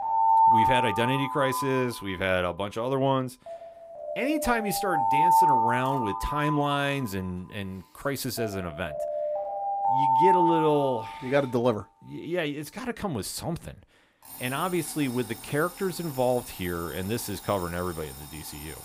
we've had Identity Crisis, we've had a bunch of other ones. Anytime you start dancing around with timelines and and crisis as an event, you get a little—you got to deliver. Yeah, it's got to come with something. And obviously, with the characters involved here, and this is covering everybody in the DCU.